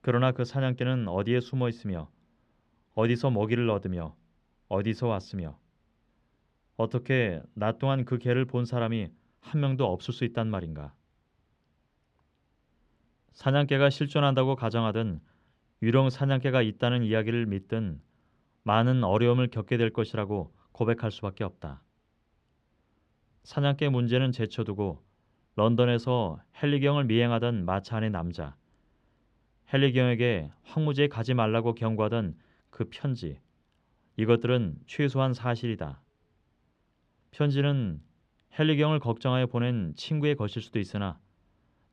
그러나 그 사냥개는 어디에 숨어 있으며 어디서 먹이를 얻으며 어디서 왔으며 어떻게 낮동안그 개를 본 사람이 한 명도 없을 수 있단 말인가? 사냥개가 실존한다고 가정하든 유령 사냥개가 있다는 이야기를 믿든 많은 어려움을 겪게 될 것이라고 고백할 수밖에 없다. 사냥개 문제는 제쳐두고 런던에서 헨리 경을 미행하던 마차 안의 남자, 헨리 경에게 황무지에 가지 말라고 경고하던 그 편지, 이것들은 최소한 사실이다. 편지는 헨리 경을 걱정하여 보낸 친구의 것일 수도 있으나